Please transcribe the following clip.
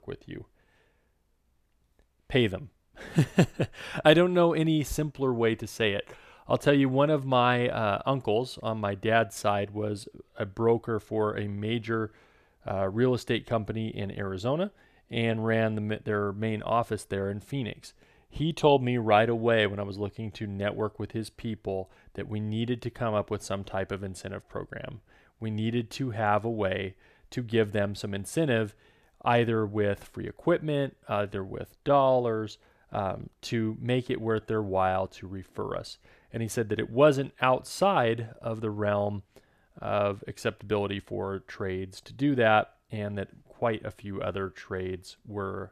with you pay them i don't know any simpler way to say it i'll tell you one of my uh, uncles on my dad's side was a broker for a major uh, real estate company in arizona and ran the, their main office there in phoenix he told me right away when i was looking to network with his people that we needed to come up with some type of incentive program we needed to have a way to give them some incentive either with free equipment either with dollars um, to make it worth their while to refer us and he said that it wasn't outside of the realm of acceptability for trades to do that and that quite a few other trades were uh,